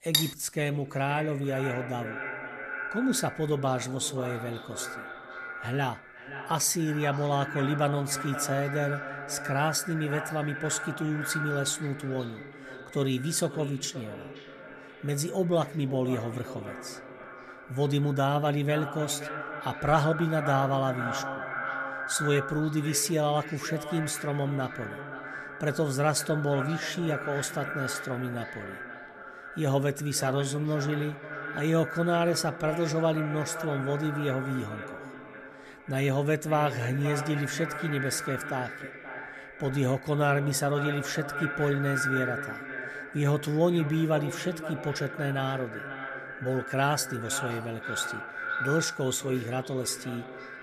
egyptskému kráľovi a jeho davu. Komu sa podobáš vo svojej veľkosti? Hľa, Asýria bola ako libanonský céder s krásnymi vetvami poskytujúcimi lesnú tôňu, ktorý vysoko vyčnieva. Medzi oblakmi bol jeho vrchovec. Vody mu dávali veľkosť a prahlbina dávala výšku. Svoje prúdy vysielala ku všetkým stromom na poli. Preto vzrastom bol vyšší ako ostatné stromy na poli. Jeho vetvy sa rozmnožili a jeho konáre sa predlžovali množstvom vody v jeho výhonkoch. Na jeho vetvách hniezdili všetky nebeské vtáky. Pod jeho konármi sa rodili všetky poľné zvieratá. V jeho tvôni bývali všetky početné národy. Bol krásny vo svojej veľkosti, dlžkou svojich ratolestí,